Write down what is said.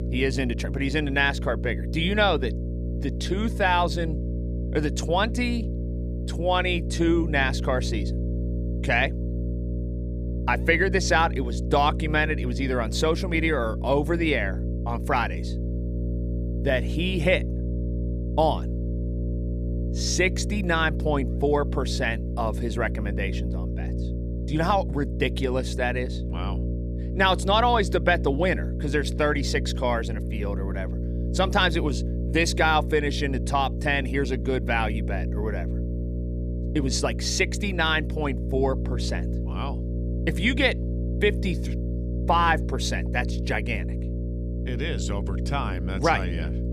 He is into trains, but he's into NASCAR bigger. Do you know that the 2000 or the 2022 NASCAR season? Okay. I figured this out. It was documented. It was either on social media or over the air on Fridays that he hit on 69.4% of his recommendations on bets. Do you know how ridiculous that is? Wow. Now, it's not always to bet the winner because there's 36 cars in a field or whatever. Sometimes it was this guy will finish in the top 10. Here's a good value bet or whatever. It was like 69.4%. Wow. If you get fifty-five percent, that's gigantic. It is over time. That's right. yeah uh,